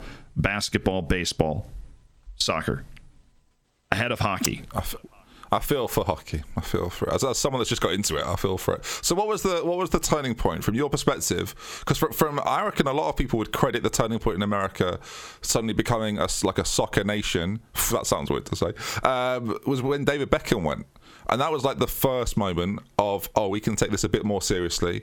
basketball baseball soccer ahead of hockey I feel for hockey. I feel for it. As, as someone that's just got into it, I feel for it. So what was the what was the turning point from your perspective? Because from, from I reckon a lot of people would credit the turning point in America suddenly becoming a like a soccer nation, that sounds weird to say. Um, was when David Beckham went. And that was like the first moment of oh we can take this a bit more seriously.